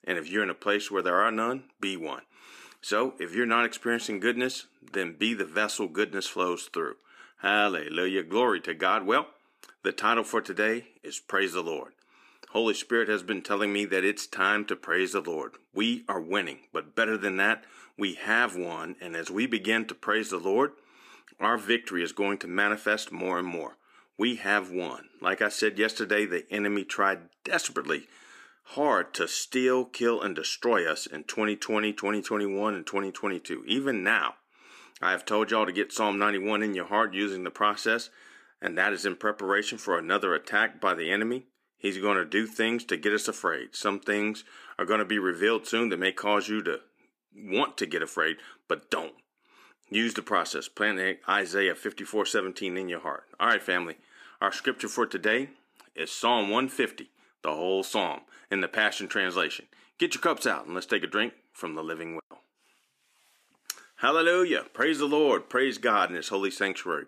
and if you're in a place where there are none be one so if you're not experiencing goodness then be the vessel goodness flows through Hallelujah. Glory to God. Well, the title for today is Praise the Lord. Holy Spirit has been telling me that it's time to praise the Lord. We are winning, but better than that, we have won. And as we begin to praise the Lord, our victory is going to manifest more and more. We have won. Like I said yesterday, the enemy tried desperately hard to steal, kill, and destroy us in 2020, 2021, and 2022. Even now, I have told y'all to get Psalm 91 in your heart using the process and that is in preparation for another attack by the enemy. He's going to do things to get us afraid. Some things are going to be revealed soon that may cause you to want to get afraid but don't use the process. plant Isaiah 54:17 in your heart. All right family our scripture for today is Psalm 150, the whole psalm in the passion translation. Get your cups out and let's take a drink from the living well. Hallelujah. Praise the Lord. Praise God in His holy sanctuary.